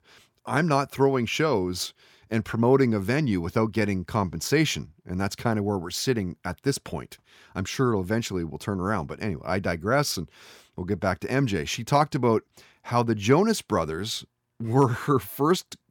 I'm not throwing shows and promoting a venue without getting compensation, and that's kind of where we're sitting at this point. I'm sure it'll eventually we'll turn around, but anyway, I digress and we'll get back to MJ. She talked about how the Jonas Brothers were her first